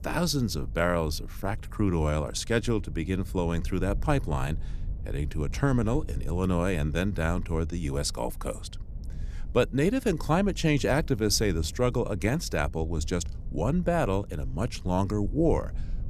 thousands of barrels of fracked crude oil are scheduled to begin flowing through that pipeline, heading to a terminal in Illinois and then down toward the U.S. Gulf Coast. But native and climate change activists say the struggle against Apple was just one battle in a much longer war